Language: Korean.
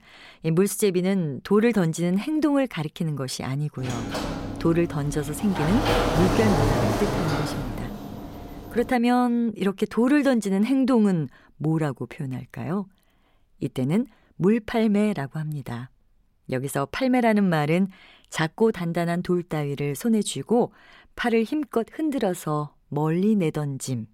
물수제비는 돌을 던지는 행동을 가리키는 것이 아니고요. 돌을 던져서 생기는 물결 모양을 뜻하는 것입니다. 그렇다면 이렇게 돌을 던지는 행동은 뭐라고 표현할까요? 이때는 물팔매라고 합니다. 여기서 "팔매"라는 말은 작고 단단한 돌 따위를 손에 쥐고 팔을 힘껏 흔들어서 멀리 내던짐